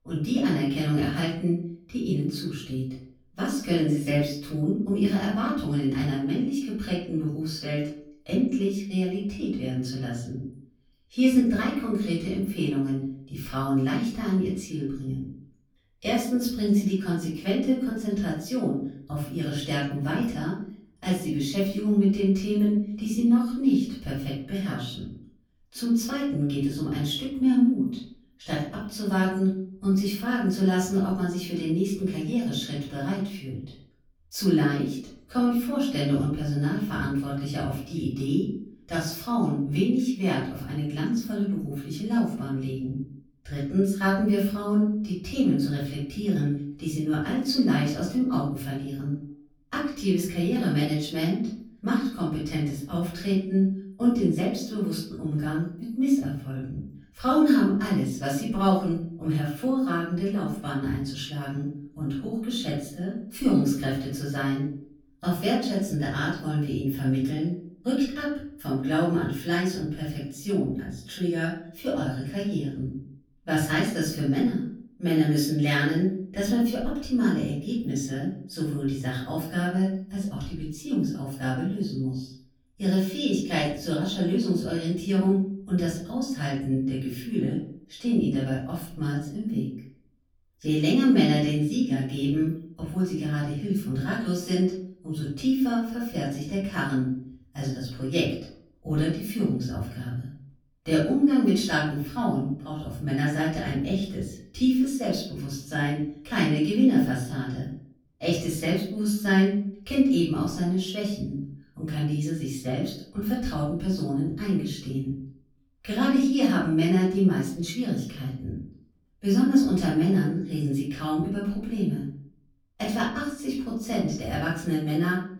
und die Anerkennung erhalten, die ihnen zusteht. Was können sie selbst tun, um ihre Erwartungen in einer männlich geprägten Berufswelt endlich Realität werden zu lassen? Hier sind drei konkrete Empfehlungen, die Frauen leichter an ihr Ziel bringen. Erstens bringt sie die konsequente Konzentration auf ihre Stärken weiter, als die Beschäftigung mit den Themen, die sie noch nicht perfekt beherrschen. Zum Zweiten geht es um ein Stück mehr Mut, statt abzuwarten und sich fragen zu lassen, ob man sich für den nächsten Karriereschritt bereit fühlt. Zu leicht kommen Vorstände und Personalverantwortliche auf die Idee, dass Frauen wenig Wert auf eine glanzvolle berufliche Laufbahn legen. Drittens raten wir Frauen, die Themen zu reflektieren, die sie nur allzu leicht aus dem Auge verlieren aktives Karrieremanagement, machtkompetentes Auftreten und den selbstbewussten Umgang mit Misserfolgen. Frauen haben alles, was sie brauchen, um hervorragende Laufbahnen einzuschlagen und hochgeschätzte Führungskräfte zu sein. Auf wertschätzende Art wollen wir ihnen vermitteln rückt ab vom Glauben an Fleiß und Perfektion als Trigger für eure Karrieren. Was heißt das für Männer? Männer müssen lernen, dass man für optimale Ergebnisse sowohl die Sachaufgabe als auch die Beziehungsaufgabe lösen muss ihre fähigkeiten zu rascher lösungsorientierung und das aushalten der gefühle stehen ihnen dabei oftmals im weg je länger männer den sieger geben obwohl sie gerade hilf und ratlos sind umso tiefer verfährt sich der karren also das projekt oder die führungsaufgabe der umgang mit starken frauen braucht auf männerseite ein echtes tiefes selbstbewusstsein keine gewinnerfassade Echtes Selbstbewusstsein kennt eben auch seine Schwächen und kann diese sich selbst und vertrauten Personen eingestehen. Gerade hier haben Männer die meisten Schwierigkeiten. Besonders unter Männern reden sie kaum über Probleme. Etwa 80 Prozent der erwachsenen Männer